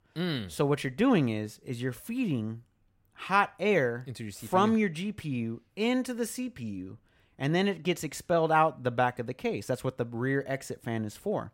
Mm. So what you're doing is, is you're feeding Hot air into your CPU from air. your GPU into the CPU, and then it gets expelled out the back of the case. That's what the rear exit fan is for.